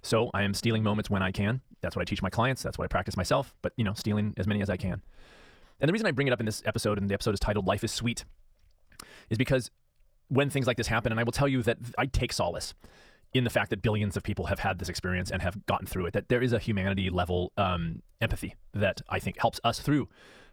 So, I am stealing moments when I can. That's what I teach my clients. That's what I practice myself, but, you know, stealing as many as I can. And the reason I bring it up in this episode, and the episode is titled Life is Sweet, is because when things like this happen, and I will tell you that I take solace in the fact that billions of people have had this experience and have gotten through it, that there is a humanity level um, empathy that i think helps us through